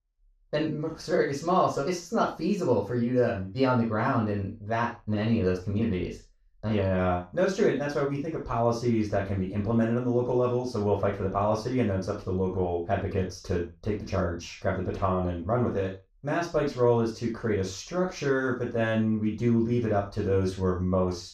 And most very small. So it's just not feasible for you to be on the ground in that many of those communities. Yeah. No, it's true and that's why we think of policies that can be implemented on the local level. So we'll fight for the policy and then it's up to the local advocates to take the charge, grab the baton and run with it. Mass bikes' role is to create a structure, but then we do leave it up to those who are most